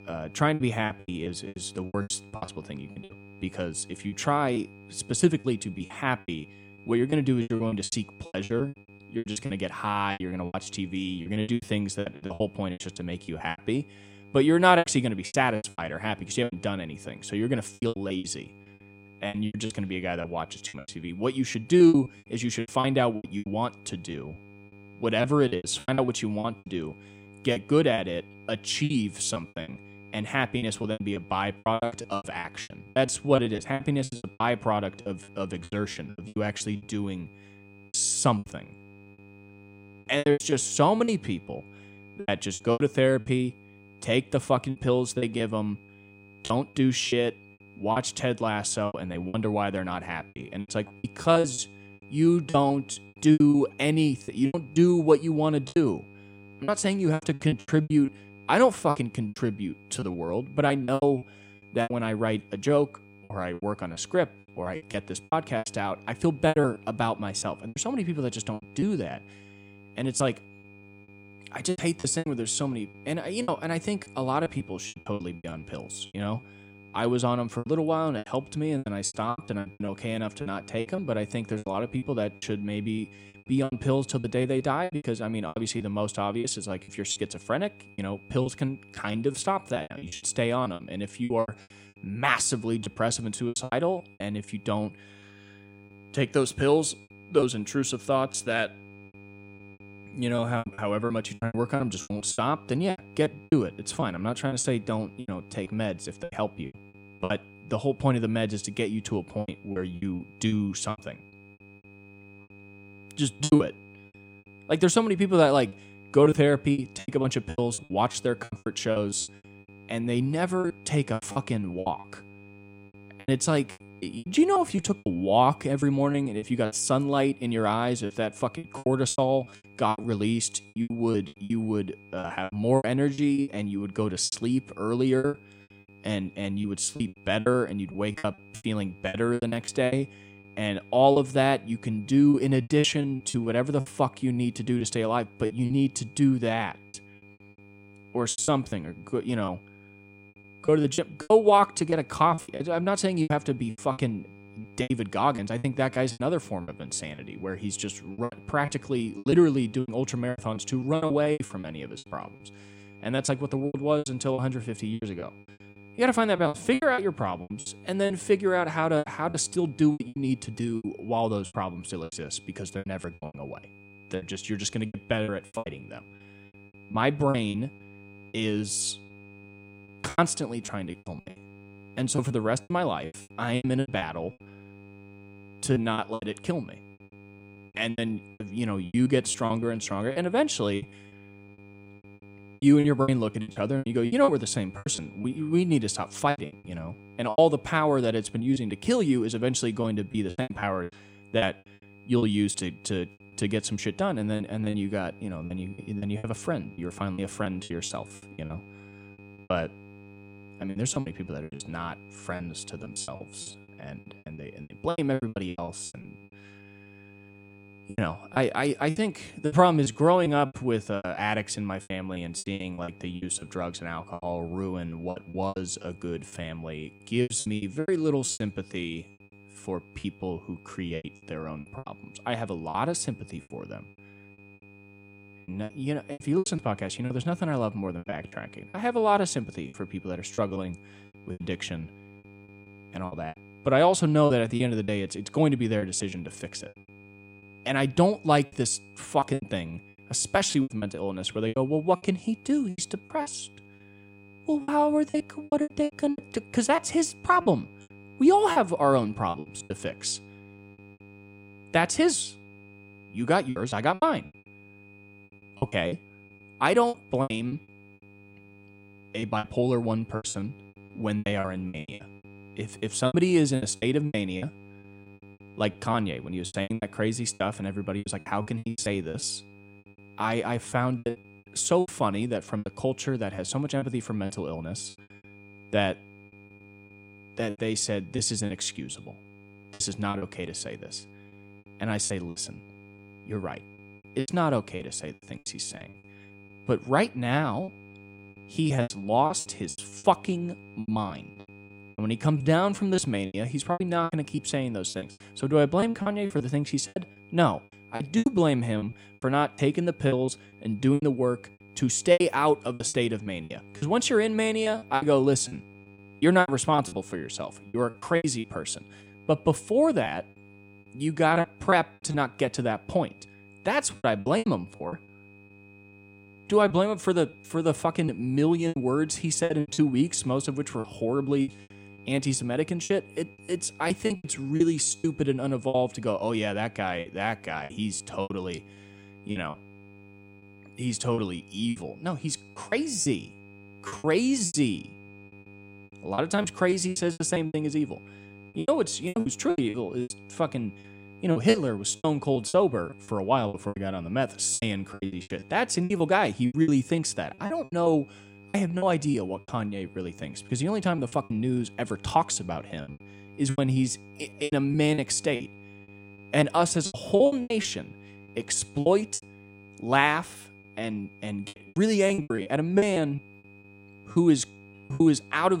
uh, trying to be happy is, is the worst possible thing you can do because if you try specifically to be happy, what you're going to do is you're going to seek pleasure. You're just going to get high. You're going to watch TV. You're going to do things that the whole point is just to make you happy. But you're not actually going to be satisfied or happy because you haven't done anything. So you're going to feel lazy and you're just going to be a guy that watches too much TV. What you should do is you should find out what you want to do, whatever it is, find out what you want to do, get good at it, achieve something, and happiness will then be a byproduct of action. That's what it is. Happiness is a byproduct of, of exertion, of you actually doing something. And there's just so many people that just go to therapy, take the fucking pills they give them, don't do shit, watch Ted Lasso, and they wonder why they're not happy. And it's like, because you don't do anything. You don't do what you want to do. I'm not saying you have to contribute. I don't fucking contribute to the world, but I know that when I write a joke or I work on a script or I get this podcast out, I feel better about myself. And there's so many people that just don't do that and it's like i just hate this thing where there's so many and I, you know and i think a lot of people should totally be on pills you know i was on them for a little while and it helped me and then i stopped and i've been okay enough to not take them but i think there's a lot of people that should maybe be on pills till the day they die because i mean obviously the most obvious is like if you're schizophrenic you know pills can kind of stop that now you should stay on them and if you are massively depressive and suicidal and if you don't take those pills those intrusive thoughts that you know how, however much you try to work on them, just won't stop. Then yeah, get do it. It's fine. I'm not trying to say don't you know take meds if they help you, but the whole point of the meds is to get you to a point where you do something. Just do it. Like there's so many people that like go to therapy, take a bunch of pills, watch their comfort shows, and they never take a fucking walk, and it's like. Do you know if you took a walk every morning and if you got sunlight in your eyes, if that fucking cortisol got released, you would you would uh, have more energy and you would go to sleep earlier, and and you would sleep better and you'd wake up feeling better the next day, and all of that you can do in addition to whatever the fuck you need to do to stay alive, but you need to do that or something or good you know go to the gym go walk to get a coffee i'm not saying you have to be fucking david goggins i think that guy's another form of insanity where he's just run- practically literally doing ultra marathons to run away from any of his problems and that's like what the world was until 150 years ago you got to find that balance figure out your problems and then figure out how to how to still do what you need to do while those problems still exist because they're never going away they're just you're just going to get better at fighting them my brain is constantly trying to kill me. And so for the rest of my life, I am in a battle to not let it kill me. And then you know, you get stronger and stronger and eventually you and your brain look at each other and you go, you know we're the same person. We we need to stop fighting, you know. And all the power that it's been using to kill you is eventually going to be the same power that you'll use to to to get some shit done and then and then you got, you know, then you then you have a friend, you're finally a friend to yourself, you know. But I mean, there's so many people that are just not friends to themselves and, and, they, and they blame everybody else. And, you know, I, I, I think the problem is growing up with uh, addicts in my family and seeing like the use of drugs and alcohol ruin what was a good family gives me very little sympathy for people who create their own problems. I have a lot of sympathy for them. You know, if you listen to the podcast, you know there's nothing I love more than backtracking. I have a lot of sympathy for people that are struggling with addiction and all that, but I also know that at the end of the day, it's, it's going to be their decision to fix it. And I don't like this fucking thing, especially with mental illness, where they go, "Well, what can he do? He's depressed." Well, how are they? What are they gonna do? Because that's his problem. We all have our own problems to fix. That's his. You got yours. I got mine okay i don't blame a bipolar one person when they are in mania if, if somebody is in a state of mania like kanye when he was saying that crazy stuff and everybody was like how can he say this I, I found it so funny that from the culture that has so much empathy for mental illness that that they said this is inexcusable this is not okay to say this and i say listen you're right it's not okay to say the things he's saying. But right now, he has lost his fucking mind. And when he comes down from this mania, he's probably not gonna keep saying those things. So, do I blame Kanye for the things he said? No. I do blame him for not taking the pills and doing the work to stay out of a state of mania. Because once you're in mania, I go, listen, you're not responsible for yourself. You're a crazy person. But before that, you gotta prep to not get to that point. That's what I blame him for. Do I blame him for the for the fucking million words he said in two weeks, most of which were horribly anti-Semitic and shit? It, it's I think it's really stupid and unevolved to go, oh yeah, that guy, that guy, he's totally, you know, he's totally evil. No, he's crazy, crazy. A lot of times, crazy says the same thing as evil. You know what's you know who's truly evil is fucking you know hitler was stone cold sober for a while before he got on the meth saying crazy shit that's an evil guy he really thinks that i don't know i have no idea what kanye really thinks because the only time the fucking news ever talks about him is when he's in a manic state and us as a whole nation exploit laugh and, and get really angry at a man who is who is out